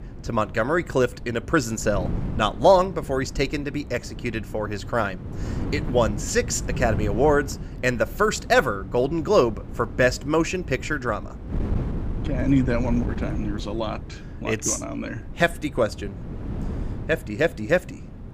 to Montgomery Clift in a prison cell not long before he's taken to be executed for his crime? It won six Academy Awards and the first ever Golden Globe for Best Motion Picture Drama. Okay, yeah, I need that one more time. There's a lot, lot it's going on there. Hefty question. Hefty, hefty, hefty.